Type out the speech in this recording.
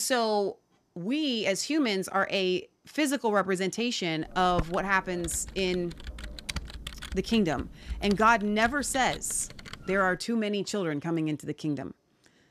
so we as humans are a physical representation of what happens in the kingdom. And God never says there are too many children coming into the kingdom.